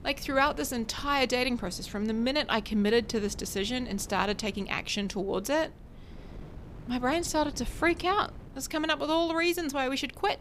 like throughout this entire dating process, from the minute I committed to this decision and started taking action towards it, my brain started to freak out. It was coming up with all the reasons why we should